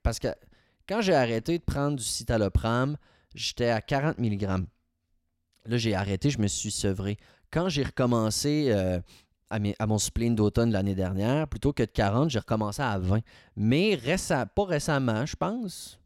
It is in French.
Parce que quand j'ai arrêté de prendre du citalopram, j'étais à 40 mg. Là, j'ai arrêté, je me suis sevré. Quand j'ai recommencé euh, à, mes, à mon spleen d'automne l'année dernière, plutôt que de 40, j'ai recommencé à 20. Mais récem, pas récemment, je pense,